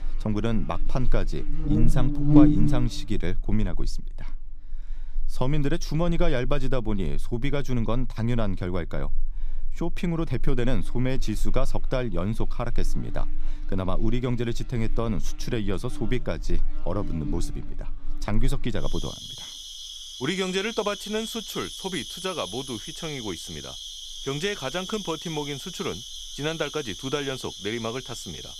정부는 막판까지 인상 폭과 인상 시기를 고민하고 있습니다. 서민들의 주머니가 얇아지다 보니 소비가 주는 건 당연한 결과일까요? 쇼핑으로 대표되는 소매 지수가 석달 연속 하락했습니다. 그나마 우리 경제를 지탱했던 수출에 이어서 소비까지 얼어붙는 모습입니다. 장규석 기자가 보도합니다. 우리 경제를 떠받치는 수출, 소비, 투자가 모두 휘청이고 있습니다. 경제의 가장 큰 버팀목인 수출은 지난달까지 두달 연속 내리막을 탔습니다.